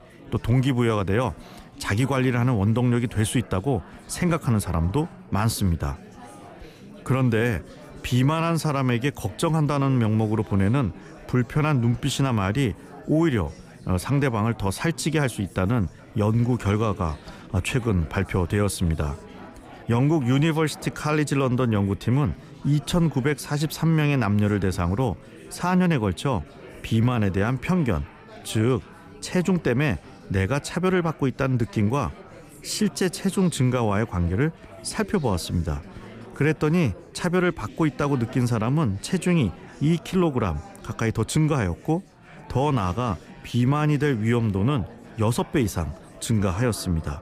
또 동기부여가 되어 자기 관리를 하는 원동력이 될수 있다고 생각하는 사람도 많습니다. 그런데 비만한 사람에게 걱정한다는 명목으로 보내는 불편한 눈빛이나 말이 오히려 상대방을 더 살찌게 할수 있다는 연구 결과가 최근 발표되었습니다. 영국 유니버시티 칼리지 런던 연구팀은 2,943명의 남녀를 대상으로 4년에 걸쳐 비만에 대한 편견, 즉, 체중 때문에 내가 차별을 받고 있다는 느낌과 실제 체중 증가와의 관계를 살펴보았습니다. 그랬더니 차별을 받고 있다고 느낀 사람은 체중이 2kg 가까이 더 증가하였고, 더 나아가 비만이 될 위험도는 6배 이상 증가하였습니다.